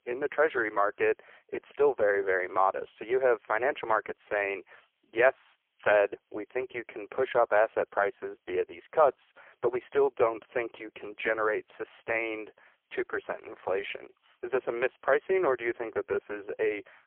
in the Treasury market, it's still very, very modest. So you have financial markets saying, yes, Fed, we think you can push up asset prices via these cuts, but we still don't think you can generate sustained. 2% inflation. Is this a mispricing, or do you think that this is a